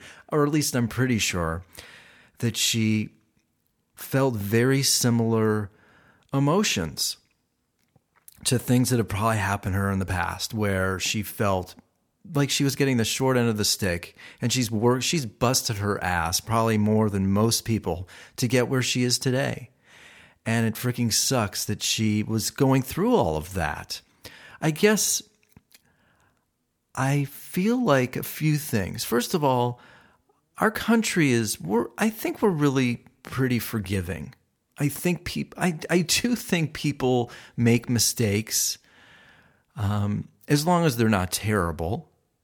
or at least I'm pretty sure, that she felt very similar emotions to things that have probably happened to her in the past, where she felt like she was getting the short end of the stick and she's, worked, she's busted her ass probably more than most people to get where she is today. And it freaking sucks that she was going through all of that. I guess. I feel like a few things. First of all, our country is we I think we're really pretty forgiving. I think people. I I do think people make mistakes, um, as long as they're not terrible.